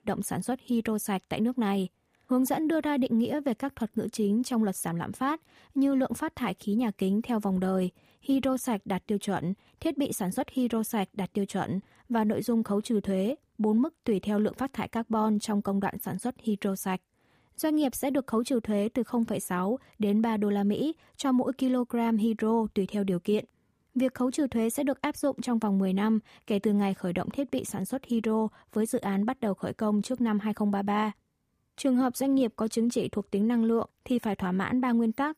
động sản xuất hydro sạch tại nước này. Hướng dẫn đưa ra định nghĩa về các thuật ngữ chính trong luật giảm lạm phát như lượng phát thải khí nhà kính theo vòng đời, hydro sạch đạt tiêu chuẩn, thiết bị sản xuất hydro sạch đạt tiêu chuẩn và nội dung khấu trừ thuế, bốn mức tùy theo lượng phát thải carbon trong công đoạn sản xuất hydro sạch. Doanh nghiệp sẽ được khấu trừ thuế từ 0,6 đến 3 đô la Mỹ cho mỗi kg hydro tùy theo điều kiện. Việc khấu trừ thuế sẽ được áp dụng trong vòng 10 năm kể từ ngày khởi động thiết bị sản xuất hydro với dự án bắt đầu khởi công trước năm 2033. Trường hợp doanh nghiệp có chứng chỉ thuộc tính năng lượng thì phải thỏa mãn 3 nguyên tắc